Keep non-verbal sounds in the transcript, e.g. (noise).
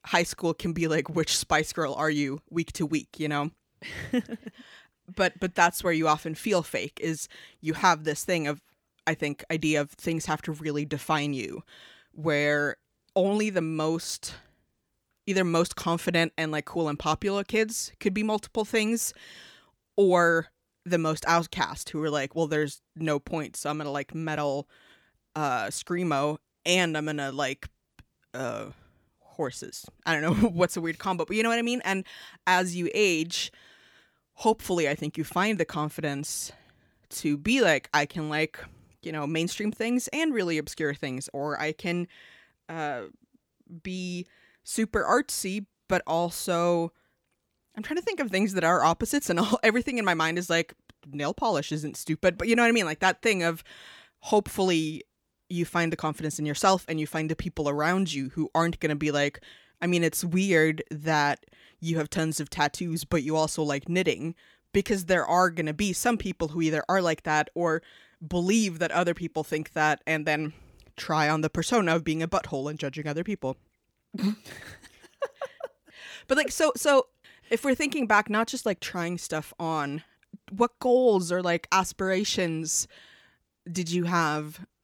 high school can be like which spice girl are you week to week you know (laughs) but but that's where you often feel fake is you have this thing of i think idea of things have to really define you where only the most either most confident and like cool and popular kids could be multiple things or the most outcast who are like well there's no point so i'm gonna like metal uh screamo and i'm gonna like uh horses i don't know (laughs) what's a weird combo but you know what i mean and as you age hopefully i think you find the confidence to be like i can like you know mainstream things and really obscure things or i can uh be super artsy but also i'm trying to think of things that are opposites and all everything in my mind is like nail polish isn't stupid but you know what i mean like that thing of hopefully you find the confidence in yourself and you find the people around you who aren't going to be like i mean it's weird that you have tons of tattoos but you also like knitting because there are going to be some people who either are like that or believe that other people think that and then try on the persona of being a butthole and judging other people (laughs) but like so so if we're thinking back not just like trying stuff on what goals or like aspirations did you have